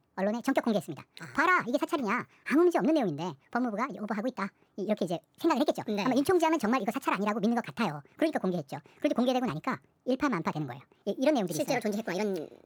언론에 전격 공개했습니다. 아. 봐라. 이게 사찰이냐. 아무 문제 없는 내용인데 법무부가 이제 오버하고 있다. 이렇게 이제 생각을 했겠죠. 네. 아마 윤 총장은 정말 이거 사찰 아니라고 믿는 것 같아요. 그러니까 공개했죠. 그런데 공개되고 나니까 일파만파 되는 거예요. 이런 내용들이 실제로 있어요. 존재했구나. 이런.